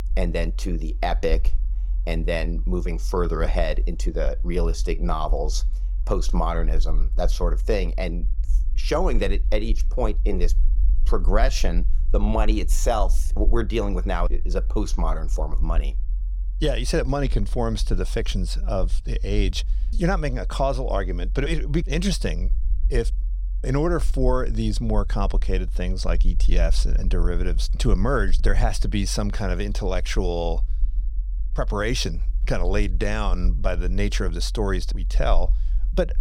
and then to the epic and then moving further ahead into the realistic novels, postmodernism, that sort of thing. And showing that at each point in this progression, the money itself, what we're dealing with now, is a postmodern form of money. Yeah, you said that money conforms to the fictions of the age. You're not making a causal argument, but it would be interesting if in order for these more complicated things like ETFs and derivatives to emerge, there has to be some kind of intellectual preparation kind of laid down by the nature of the stories that we tell. But,